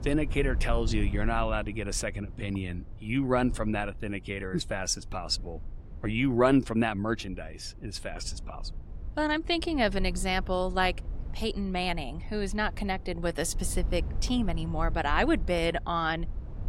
tells you you're not allowed to get a second opinion you run from that authenticator as fast as possible or you run from that merchandise as fast as possible but well, I'm thinking of an example like Peyton Manning who is not connected with a specific team anymore but I would bid on